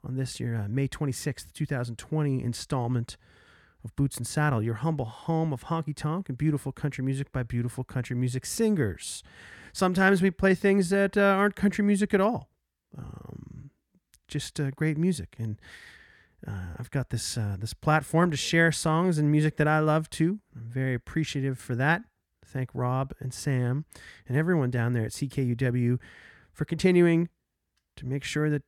on this year, uh, May 26th, 2020, installment. Of boots and saddle, your humble home of honky tonk and beautiful country music by beautiful country music singers. Sometimes we play things that uh, aren't country music at all, um, just uh, great music. And uh, I've got this uh, this platform to share songs and music that I love too. I'm very appreciative for that. Thank Rob and Sam and everyone down there at CKUW for continuing to make sure that